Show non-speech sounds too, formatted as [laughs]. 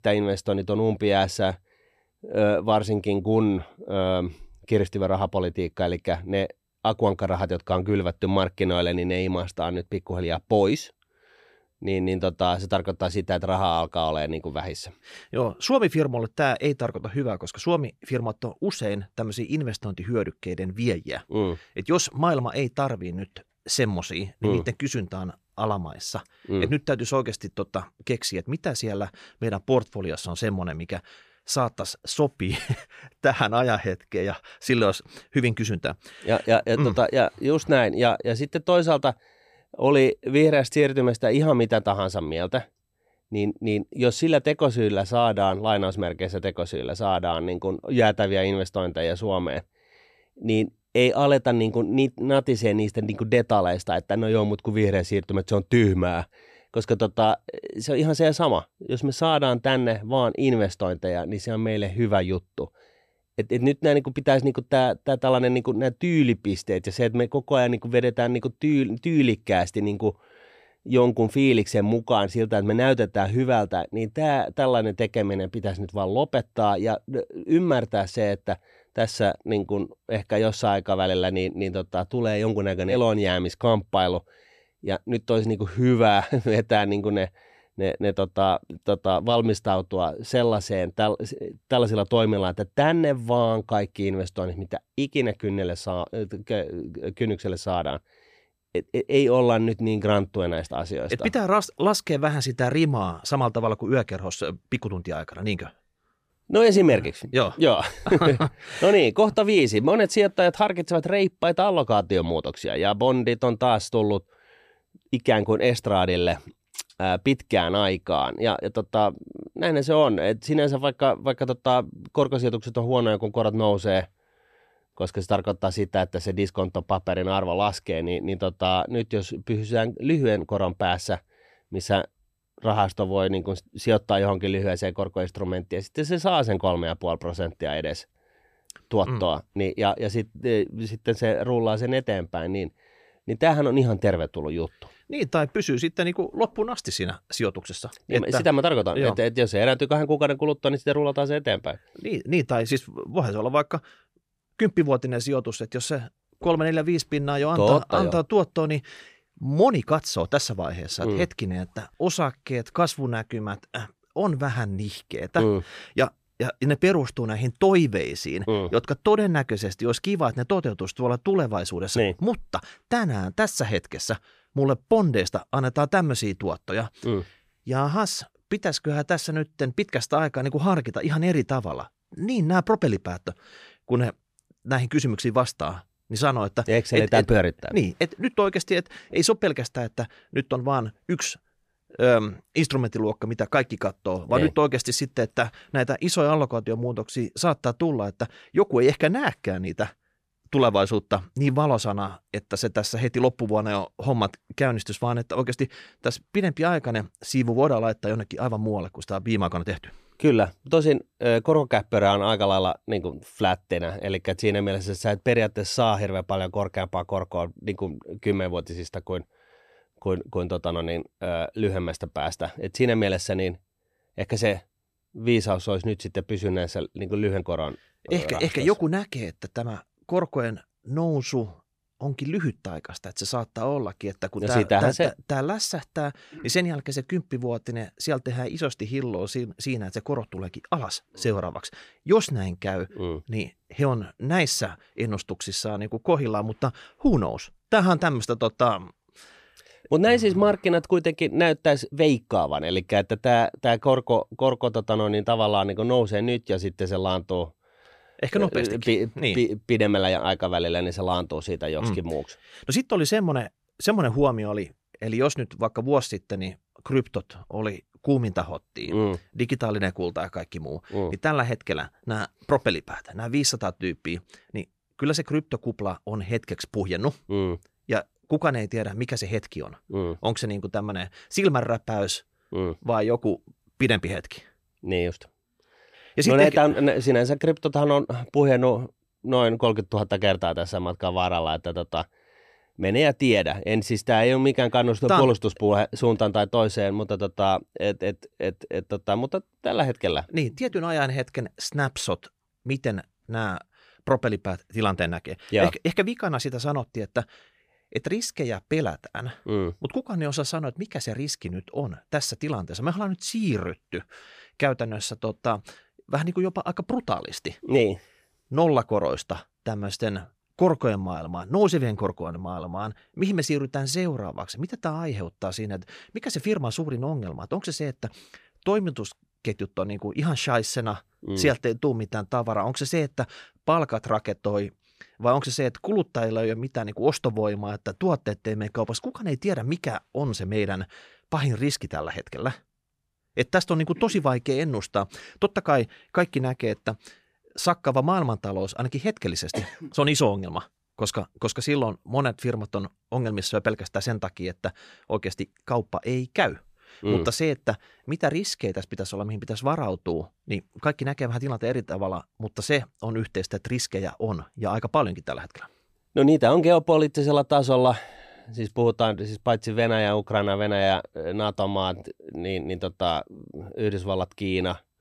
investoinnit on umpiässä, varsinkin kun kiristivä rahapolitiikka, eli ne akuankarahat, jotka on kylvetty markkinoille, niin ne on nyt pikkuhiljaa pois niin, niin tota, se tarkoittaa sitä, että raha alkaa olemaan niin kuin vähissä. Joo, Suomi-firmoille tämä ei tarkoita hyvää, koska Suomi-firmat on usein tämmöisiä investointihyödykkeiden viejiä. Mm. Että jos maailma ei tarvii nyt semmoisia, niin mm. niiden kysyntä on alamaissa. Mm. Et nyt täytyisi oikeasti tuota, keksiä, että mitä siellä meidän portfoliossa on semmoinen, mikä saattaisi sopii [laughs] tähän ajahetkeen ja sillä olisi hyvin kysyntää. Ja, ja, ja, mm. tota, ja just näin. ja, ja sitten toisaalta, oli vihreästä siirtymästä ihan mitä tahansa mieltä, niin, niin jos sillä tekosyillä saadaan, lainausmerkeissä tekosyillä saadaan niin kun jäätäviä investointeja Suomeen, niin ei aleta niin, kun, niin niistä niin detaleista, että no joo, mutta kun vihreä siirtymä, että se on tyhmää. Koska tota, se on ihan se sama. Jos me saadaan tänne vaan investointeja, niin se on meille hyvä juttu. Et, et nyt nää, niinku, pitäisi niinku, tää, tää tällainen niinku, tyylipisteet ja se, että me koko ajan niinku, vedetään niinku, tyyl, tyylikkäästi niinku, jonkun fiiliksen mukaan siltä, että me näytetään hyvältä, niin tää, tällainen tekeminen pitäisi nyt vaan lopettaa. Ja ymmärtää se, että tässä niinku, ehkä jossain aika niin, niin, tota, tulee jonkun elonjäämiskamppailu ja nyt olisi niinku, hyvä vetää niinku, ne ne, ne tota, tota, valmistautua sellaiseen, täl, se, tällaisilla toimilla, että tänne vaan kaikki investoinnit, mitä ikinä saa, k- kynnykselle saadaan, et, et, ei olla nyt niin granttuja näistä asioista. Et pitää ras- laskea vähän sitä rimaa samalla tavalla kuin yökerhossa pikutuntiaikana, aikana, niinkö? No esimerkiksi. Joo. Joo. [laughs] no niin, kohta viisi. Monet sijoittajat harkitsevat reippaita allokaatiomuutoksia, ja bondit on taas tullut ikään kuin estraadille pitkään aikaan. Ja, ja tota, näin se on. Et sinänsä vaikka, vaikka tota korkosijoitukset on huonoja, kun korot nousee, koska se tarkoittaa sitä, että se diskonttopaperin arvo laskee, niin, niin tota, nyt jos pysytään lyhyen koron päässä, missä rahasto voi niin kun sijoittaa johonkin lyhyeseen korkoinstrumenttiin, ja sitten se saa sen 3,5 prosenttia edes tuottoa, mm. niin, ja, ja sit, e, sitten se rullaa sen eteenpäin, niin, niin tämähän on ihan tervetullut juttu. Niin, tai pysyy sitten niin loppuun asti siinä sijoituksessa. Että sitä mä tarkoitan, jo. että, että jos se erääntyy kahden kuukauden kuluttua, niin sitten rullataan se eteenpäin. Niin, niin tai siis voihan se olla vaikka kympivuotinen sijoitus, että jos se kolme, neljä, viisi pinnaa jo antaa, antaa tuottoa, niin moni katsoo tässä vaiheessa, että mm. hetkinen, että osakkeet, kasvunäkymät äh, on vähän nihkeetä, mm. ja, ja ne perustuu näihin toiveisiin, mm. jotka todennäköisesti olisi kiva, että ne toteutuisivat tuolla tulevaisuudessa, niin. mutta tänään tässä hetkessä mulle pondeista annetaan tämmöisiä tuottoja. Mm. Ja has, pitäisiköhän tässä nyt pitkästä aikaa niin harkita ihan eri tavalla. Niin nämä propelipäätö, kun he näihin kysymyksiin vastaa, niin sanoo, että... Eikö se et, et, niin, et, nyt oikeasti, että ei se ole pelkästään, että nyt on vaan yksi ö, instrumentiluokka, mitä kaikki katsoo, vaan ei. nyt oikeasti sitten, että näitä isoja allokaatiomuutoksia saattaa tulla, että joku ei ehkä näekään niitä tulevaisuutta niin valosana, että se tässä heti loppuvuonna jo hommat käynnistys, vaan että oikeasti tässä pidempi aikana siivu voidaan laittaa jonnekin aivan muualle, kuin sitä on, kun on tehty. Kyllä, tosin korkokäppörä on aika lailla niin eli siinä mielessä sä et periaatteessa saa hirveän paljon korkeampaa korkoa niin kuin kymmenvuotisista kuin, kuin, kuin totano, niin, lyhyemmästä päästä. Et siinä mielessä niin ehkä se viisaus olisi nyt sitten pysyneessä niin kuin lyhyen koron. Ehkä, rahastaus. ehkä joku näkee, että tämä korkojen nousu onkin lyhytaikaista, että se saattaa ollakin, että kun ja tämä, se... tämä, tämä lässähtää, niin sen jälkeen se kymppivuotinen siellä tehdään isosti hilloa siinä, että se korot tuleekin alas seuraavaksi. Jos näin käy, mm. niin he on näissä ennustuksissaan niin kuin kohillaan, mutta who knows. Tämähän on tämmöistä. Tota... Mutta näin siis markkinat kuitenkin näyttäisi veikkaavan, eli että tämä, tämä korko, korko tota no, niin tavallaan niin kuin nousee nyt ja sitten se laantuu Ehkä nopeasti pidemmällä aikavälillä, niin se laantuu siitä joskin mm. muuksi. No Sitten oli semmoinen, semmoinen huomio, oli, eli jos nyt vaikka vuosi sitten niin kryptot oli kuumintahottiin, mm. digitaalinen kulta ja kaikki muu, mm. niin tällä hetkellä nämä propelipäätä, nämä 500 tyyppiä, niin kyllä se kryptokupla on hetkeksi puhjennut, mm. ja kukaan ei tiedä mikä se hetki on. Mm. Onko se niin kuin tämmöinen silmänräpäys mm. vai joku pidempi hetki? Niin just. Ja no sitten ne, ehkä, tämän, ne, sinänsä kriptothan on puhunut noin 30 000 kertaa tässä matkan varalla, että tota, mene ja tiedä. En, siis ei ole mikään kannustus puolustuspuhe suuntaan tai toiseen, mutta, tota, et, et, et, et, et, tota, mutta tällä hetkellä. Niin, tietyn ajan hetken snapshot, miten nämä propelipäät tilanteen näkee. Eh, ehkä vikana sitä sanottiin, että, että riskejä pelätään, mm. mutta kukaan ei osaa sanoa, että mikä se riski nyt on tässä tilanteessa. Me ollaan nyt siirrytty käytännössä... Tota, vähän niin kuin jopa aika brutaalisti niin. nollakoroista tämmöisten korkojen maailmaan, nousevien korkojen maailmaan, mihin me siirrytään seuraavaksi, mitä tämä aiheuttaa siinä, että mikä se firma on suurin ongelma, että onko se se, että toimitusketjut on niin kuin ihan shaisena, mm. sieltä ei tule mitään tavaraa, onko se se, että palkat raketoi vai onko se se, että kuluttajilla ei ole mitään niin kuin ostovoimaa, että tuotteet ei mene kaupassa, kukaan ei tiedä, mikä on se meidän pahin riski tällä hetkellä. Että tästä on niin kuin tosi vaikea ennustaa. Totta kai kaikki näkee, että sakkava maailmantalous, ainakin hetkellisesti, se on iso ongelma, koska, koska silloin monet firmat on ongelmissa jo pelkästään sen takia, että oikeasti kauppa ei käy. Mm. Mutta se, että mitä riskejä tässä pitäisi olla, mihin pitäisi varautua, niin kaikki näkee vähän tilanteen eri tavalla, mutta se on yhteistä, että riskejä on, ja aika paljonkin tällä hetkellä. No niitä on geopoliittisella tasolla siis puhutaan siis paitsi Venäjä, Ukraina, Venäjä, NATO-maat, niin, niin tota, Yhdysvallat, Kiina